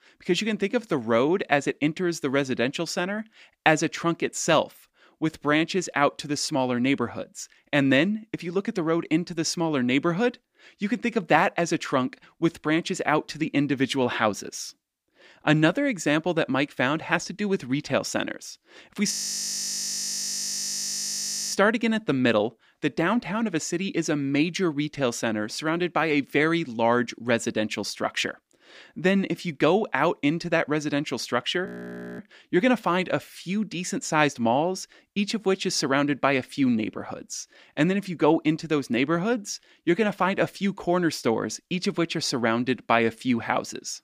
because you can think of the road as it enters the residential center as a trunk itself with branches out to the smaller neighborhoods. And then, if you look at the road into the smaller neighborhood, you can think of that as a trunk with branches out to the individual houses. Another example that Mike found has to do with retail centers. If we start again at the middle, the downtown of a city is a major retail center surrounded by a very large residential structure. Then, if you go out into that residential structure, you're going to find a few decent sized malls, each of which is surrounded by a few neighborhoods. And then, if you go into those neighborhoods, you're going to find a few corner stores, each of which are surrounded by a few houses.